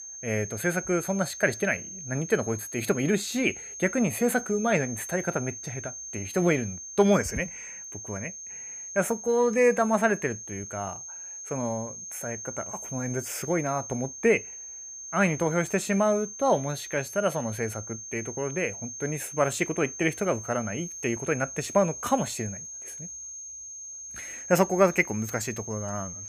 えー、と政策そんなしっかりしてない何言ってんのこいつっていう人もいるし逆に政策うまいのに伝え方めっちゃ下手っていう人もいると思うんですよね僕はね。そこで騙されてるというかその伝え方あこの演説すごいなと思って安易に投票してしまうとはもしかしたらその政策っていうところで本当に素晴らしいことを言ってる人が受からないっていうことになってしまうのかもしれないんですね。そこが結構難しいところだななん